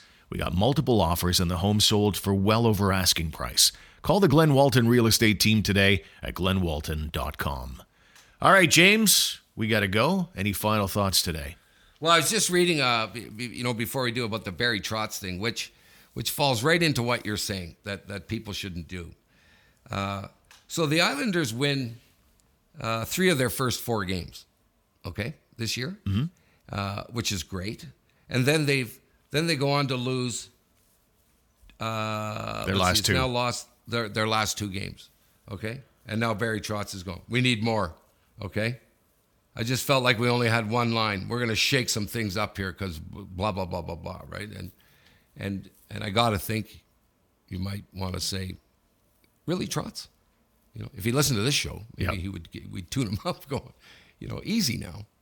We got multiple offers, and the home sold for well over asking price. Call the Glen Walton Real Estate Team today at glenwalton.com. All right, James, we got to go. Any final thoughts today? Well, I was just reading, uh, you know, before we do about the Barry Trotz thing, which, which falls right into what you're saying that, that people shouldn't do. Uh, so the Islanders win uh, three of their first four games, okay, this year, mm-hmm. uh, which is great. And then, they've, then they go on to lose uh, their last see, 2 now lost their, their last two games, okay? And now Barry Trotz is going, we need more, okay? I just felt like we only had one line. We're gonna shake some things up here because blah blah blah blah blah, right? And and and I gotta think you might want to say, really, trots, You know, if he listened to this show, yeah, he, he would. We'd tune him up, going, you know, easy now,